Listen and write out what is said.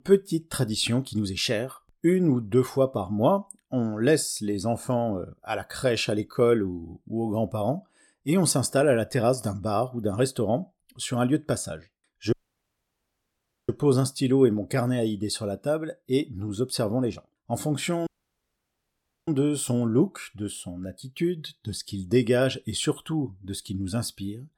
petite tradition qui nous est chère. Une ou deux fois par mois, on laisse les enfants à la crèche, à l'école ou aux grands-parents. Et on s'installe à la terrasse d'un bar ou d'un restaurant sur un lieu de passage. Je pose un stylo et mon carnet à idées sur la table et nous observons les gens. En fonction de son look, de son attitude, de ce qu'il dégage et surtout de ce qu'il nous inspire,